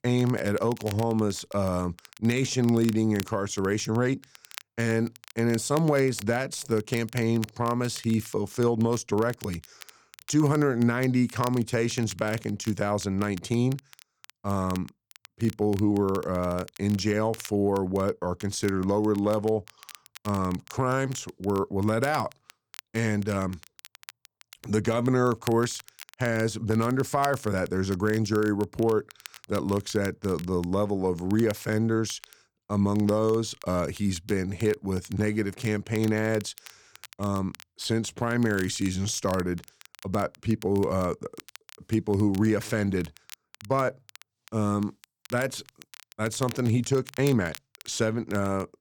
aim at Oklahoma's uh, nation leading incarceration rate, and and in some ways that's the campaign promise he fulfilled most directly. Two hundred ninety commutations back in two thousand nineteen. Um, People who were uh, in jail for what are considered lower level um, crimes were, were let out, and um, the governor, of course, has been under fire for that. There's a grand jury report that looks at the the level of reoffenders among those. Uh, he's been hit with negative campaign ads um, since primary season started about people uh, people who reoffended, but. Um, that's that's something he took aim at. Seven uh,